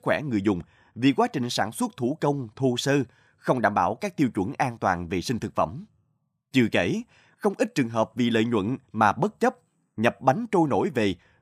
khỏe người dùng vì quá trình sản xuất thủ công, thu sơ, không đảm bảo các tiêu chuẩn an toàn vệ sinh thực phẩm. Chưa kể, không ít trường hợp vì lợi nhuận mà bất chấp, nhập bánh trôi nổi về